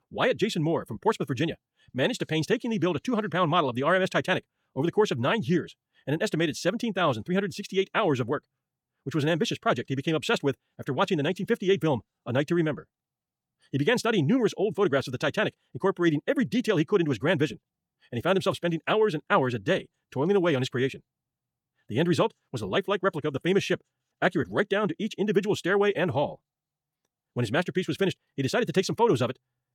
Wyatt Jason Moore from Portsmouth, Virginia, managed to painstakingly build a 200 pound model of the RMS Titanic. Over the course of nine years and an estimated 17,368 hours of work, which was an ambitious project he became obsessed with after watching the 1958 film A Night to Remember. He began studying numerous old photographs of the Titanic, incorporating every detail he could into his grand vision, and he found himself spending hours and hours a day toiling away on his creation. The end result was a lifelike replica of the famous ship, accurate right down to each individual stairway and hall. When his masterpiece was finished, he decided to take some photos of it,